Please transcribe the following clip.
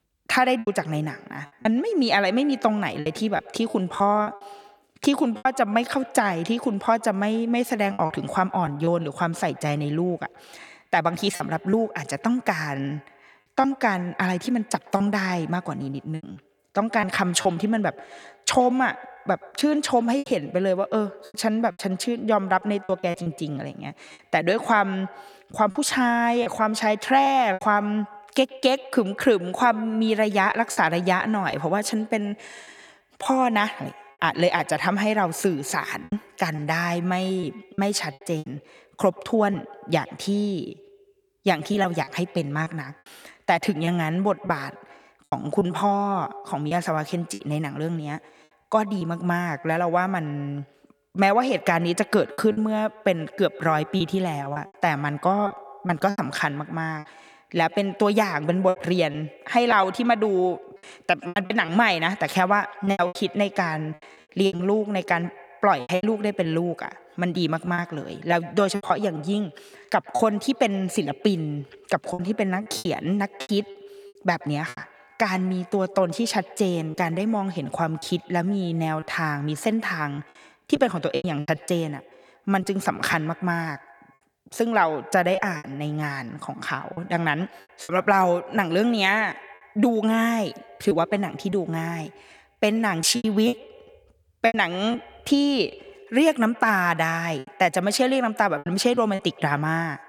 ถ้าได้ดูจากในหนังนะมันไม่มีอะไรไม่มีตรงไหนเลยที่แบบที่คุณพ่อที่คุณพ่อจะไม่เข้าใจที่คุณพ่อจะไม่ไม่แสดงออกถึงความอ่อนโยนหรือความใส่ใจในลูกอะ่ะแต่บางทีสําหรับลูกอาจจะต้องการต in like like ้องการอะไรที่มันจับต้องได้มากกว่านี้นิดหนึ่งต้องการคําชมที่มันแบบชมอ่ะแบบชื่นชมให้เห็นไปเลยว่าเออฉันแบบฉันชื่นยอมรับในตัวแกจริงๆอะไรเงี้ยแต่ด้วยความความผู้ชายความชายแทรความเก๊กๆ๊ขึมขึมความมีระยะรักษาระยะหน่อยเพราะว่าฉันเป็นพ่อนะเลยอาจจะทําให้เราสื่อสารกันได้ไม่ไม่ชัดเจนครบถ้วนอย่างที่อย่างที่เราอยากให้เป็นมากนักแต่ถึงอย่างนั้นบทบาทของคุณพ่อของมิยาสวาเคนจิในหนังเรื่องนี้ก็ดีมากๆแล้วเราว่ามันแม้ว่าเหตุการณ์นี้จะเกิดขึ้นเมื่อเป็นเกือบร้อยปีที่แล้วอะแต่มันก็มันก็สำคัญมากๆแล้วเป็นตัวอย่างเป็นบทเรียนให้เราที่มาดูแต่มันเป็นหนังใหม่นะแต่แค่ว่าแนวคิดในการเลี้ยงลูกในการปล่อยให้ลูกได้เป็นลูกอะ่ะมันดีมากๆเลยแล้วโดยเฉพาะอย่างยิ่งกับคนที่เป็นศิลปินกับคนที่เป็นนักเขียนนักคิดแบบนี้ค่ะการมีตัวตนที่ชัดเจนการได้มองเห็นความคิดและมีแนวทางมีเส้นทางที่เป็นของตัวเองอย่างชัดเจนอะ่ะมันจึงสําคัญมากๆซึ่งเราจะได้อ่านในงานของเขาดังนั้นสำหรับเราหนังเรื่องนี้ดูง่ายถือว่าเป็นหนังที่ดูง่ายเป็นหนังชีวิตเป็นหนังที่เรียกน้ำตาได้แต่จะไม่ใช่เรียกน้ำตาแบบมันไม่ใช่โรแมนติกดราม่า